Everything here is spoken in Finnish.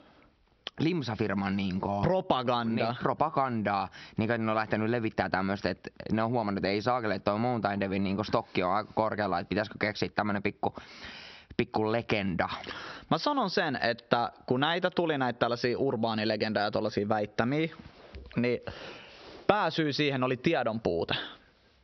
limsafirman Propagandaa. Niin propaganda. Niin, propagandaa, niin kuin on lähtenyt levittämään tämmöistä, että ne on huomannut, että ei saa että toi Mountain Dewin niin stokki on aika korkealla, että pitäisikö keksiä tämmöinen pikku, pikku, legenda. Mä sanon sen, että kun näitä tuli näitä tällaisia ja tuollaisia väittämiä, niin pääsyy siihen oli tiedon puute.